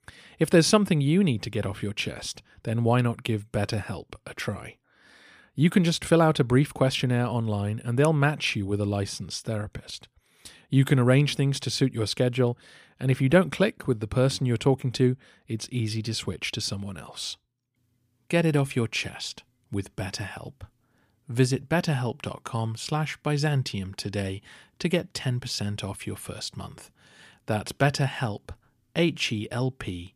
If there's something you need to get off your chest, then why not give BetterHelp a try? You can just fill out a brief questionnaire online and they'll match you with a licensed therapist. You can arrange things to suit your schedule, and if you don't click with the person you're talking to, it's easy to switch to someone else. Get it off your chest with BetterHelp. Visit betterhelp.com/byzantium today to get 10% off your first month. That's betterhelp h e l p